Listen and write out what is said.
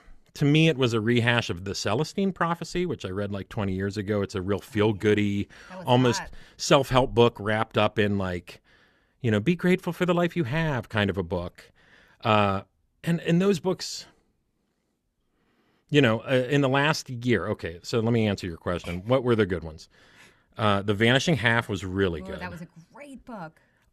to me, it was a rehash of the Celestine prophecy, which I read like twenty years ago. It's a real feel-goody, almost hot. self-help book wrapped up in like, you know, be grateful for the life you have kind of a book. Uh, and in those books, you know, uh, in the last year, okay, so let me answer your question. What were the good ones? Uh, the Vanishing Half was really oh, good. That was a great book.